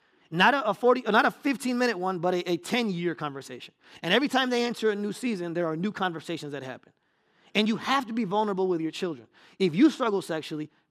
Not a, 40, not a 15 minute one, but a 10 year conversation. And every time they enter a new season, there are new conversations that happen. And you have to be vulnerable with your children. If you struggle sexually,